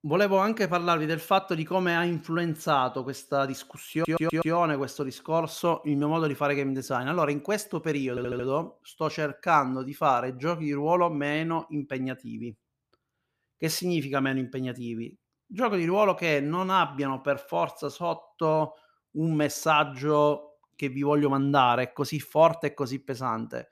Volevo anche parlarvi del fatto di come ha influenzato questa discussione, questo discorso, il mio modo di fare game design. Allora, in questo periodo sto cercando di fare giochi di ruolo meno impegnativi. Che significa meno impegnativi? Giochi di ruolo che non abbiano per forza sotto un messaggio che vi voglio mandare così forte e così pesante.